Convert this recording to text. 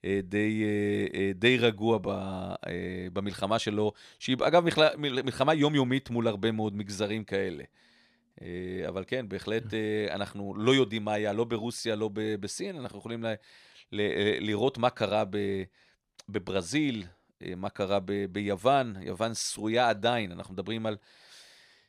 די, די רגוע במלחמה שלו, שהיא אגב מלחמה יומיומית מול הרבה מאוד מגזרים כאלה. אבל כן, בהחלט אנחנו לא יודעים מה היה, לא ברוסיה, לא בסין, אנחנו יכולים לראות מה קרה בברזיל, מה קרה ביוון, יוון שרויה עדיין, אנחנו מדברים על